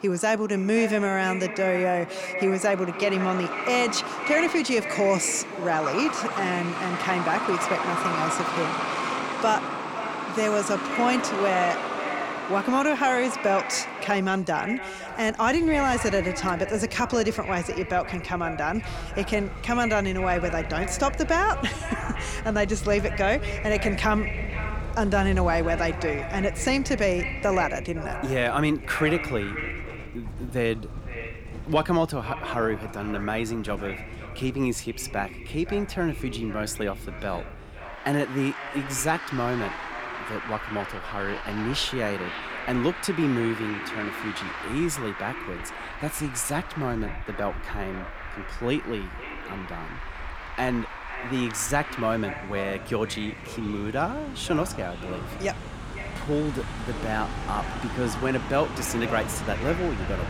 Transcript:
He was able to move him around the dojo. He was able to get him on the edge. Terunofuji, of course, rallied and, and came back. We expect nothing else of him. But there was a point where Wakamoto Haru's belt came undone. And I didn't realize it at a time, but there's a couple of different ways that your belt can come undone. It can come undone in a way where they don't stop the bout and they just leave it go. And it can come. Undone in a way where they do. And it seemed to be the latter, didn't it? Yeah. I mean, critically, they'd, Wakamoto Haru had done an amazing job of keeping his hips back, keeping Terunofuji mostly off the belt. And at the exact moment that Wakamoto Haru initiated and looked to be moving Terunofuji easily backwards, that's the exact moment the belt came completely undone. And... The exact moment where Gyoji Kimura Shonosuke, I believe, yep. pulled the bout up because when a belt disintegrates to that level, you got to